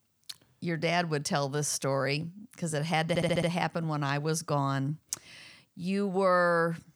Your dad would tell this story because it had to happen when I was gone. You were